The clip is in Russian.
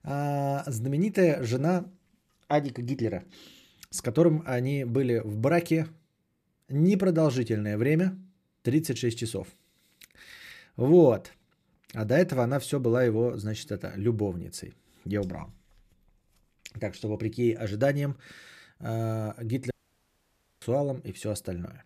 А, знаменитая жена Адика Гитлера, с которым они были в браке непродолжительное время 36 часов. Вот. А до этого она все была его, значит, это любовницей геобрамом. Так что, вопреки ожиданиям, э, Гитлер гомосексуалом и все остальное.